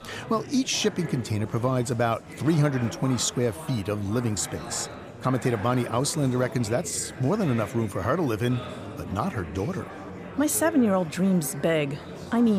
Well, each shipping container provides about 320 square feet of living space. Commentator Bonnie Auslander reckons that's more than enough room for her to live in. But not her daughter. My seven year old dreams big. I